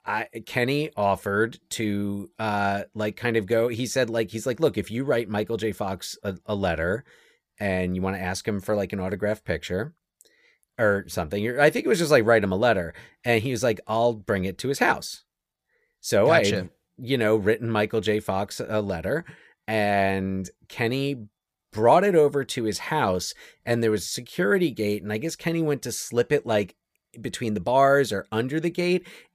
I, kenny offered to uh, like kind of go he said like he's like look if you write michael j fox a, a letter and you want to ask him for like an autograph picture or something. I think it was just like write him a letter. And he was like, I'll bring it to his house. So gotcha. I, you know, written Michael J. Fox a letter and Kenny brought it over to his house and there was a security gate. And I guess Kenny went to slip it like, between the bars or under the gate